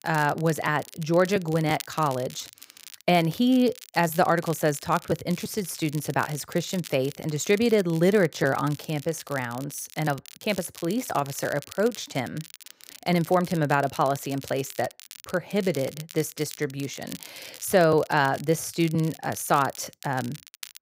was at Georgia Gwinnett College. And he, as the article says, talked with interested students about his Christian faith and distributed literature on campus grounds. And a campus police officer approached him and informed him about a policy in place that prohibited this distribution. So, uh, this student uh, sought. Um,